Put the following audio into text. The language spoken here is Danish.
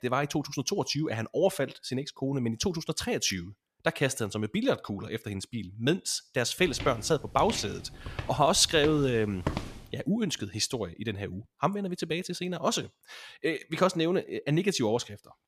det var i 2022, at han overfaldt sin kone, Men i 2023, der kastede han sig med billardkugler efter hendes bil, mens deres fælles børn sad på bagsædet og har også skrevet... Øh, ja, uønsket historie i den her uge. Ham vender vi tilbage til senere også. Eh, vi kan også nævne af eh, negative overskrifter.